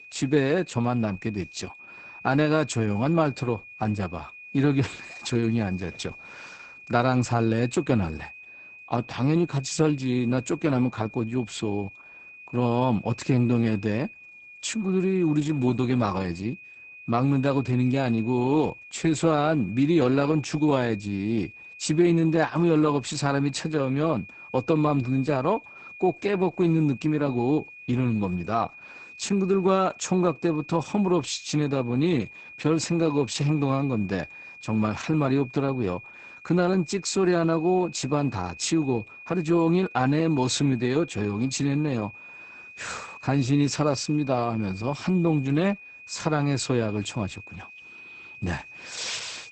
집에 저만 남게 됐죠. 아내가 조용한 말투로 앉아봐. 이러길래 조용히 앉았죠. 나랑 살래? 쫓겨날래? 아, 당연히 같이 살지. 나 쫓겨나면 갈 곳이 없어. 그럼 어떻게 행동해야 돼? 친구들이 우리 집못 오게 막아야지. 막는다고 되는 게 아니고 최소한 미리 연락은 주고 와야지. 집에 있는데 아무 연락 없이 사람이 찾아오면 어떤 마음 드는지 알아 꼭 깨벗고 있는 느낌이라고 이러는 겁니다. 친구들과 총각 때부터 허물없이 지내다 보니 별 생각 없이 행동한 건데 정말 할 말이 없더라고요. 그날은 찍소리 안 하고 집안 다 치우고 하루 종일 아내의 모습이 되어 조용히 지냈네요. 휴, 간신히 살았습니다 하면서 한동준의 사랑의 소약을 청하셨군요. 네.